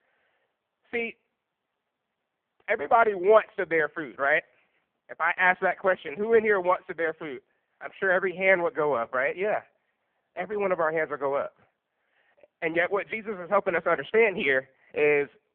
see, everybody wants to bear fruit, right? if i ask that question, who in here wants to bear fruit? i'm sure every hand would go up, right? yeah, every one of our hands would go up. and yet what jesus is helping us understand here is